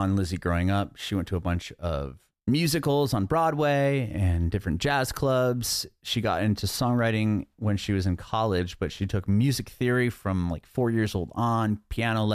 Lizzie growing up. She went to a bunch of musicals on Broadway and different jazz clubs. She got into songwriting when she was in college, but she took music theory from like four years old on, piano